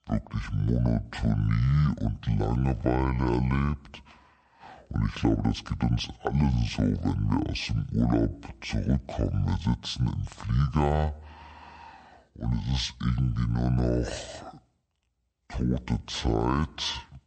wirklich Monotonie und Langeweile erlebt. Und ich glaube, das geht uns allen so, wenn wir aus dem Urlaub zurückkommen. Wir sitzen im Flieger und es ist irgendwie nur noch tote Zeit